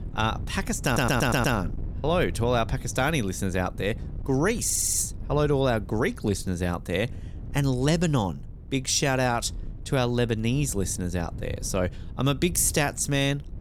Uh, Pakistan, hello to all our Pakistani listeners out there. Greece, hello to all our Greek listeners out there. And Lebanon, big shout out. To our Lebanese listeners out there. So, I'm a big stats man.